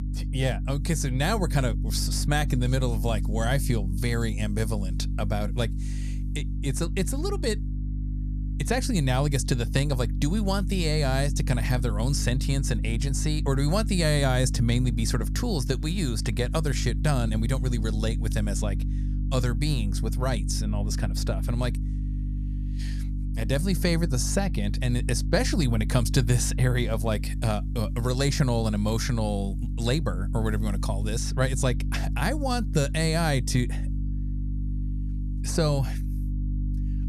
Yeah. Okay. So now we're kind of smack in the middle of like where I feel very ambivalent about it. like. It's a, it's a little bit. It's actually analogous to the thing of like, do we want the AIs to kind of have their own sentience and agency, or do we want the AIs to mainly be sort of tools that we use to get other shit done, and we don't really relate with them as like other beings with rights and all this kind of stuff? And I'm like, I definitely favor the second, and especially when it comes to this area of like uh, uh, relational and emotional labor, or whatever you want to call this, right? It's like I want the AI to, so.